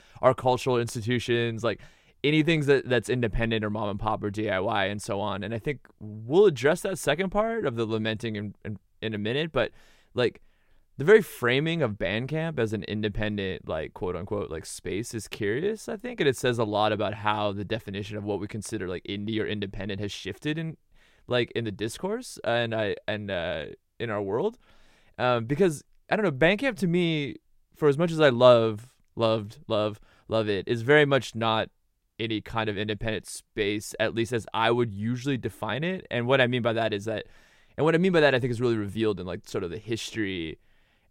our, our cultural institutions like that that's independent or mom and pop or diy and so on and i think we'll address that second part of the lamenting in, in, in a minute but like the very framing of bandcamp as an independent like quote unquote like space is curious i think and it says a lot about how the definition of what we consider like indie or independent has shifted in like in the discourse and i and uh in our world um uh, because i don't know bandcamp to me for as much as i love loved love love it is very much not any kind of independent space, at least as I would usually define it. And what I mean by that is that, and what I mean by that, I think is really revealed in like sort of the history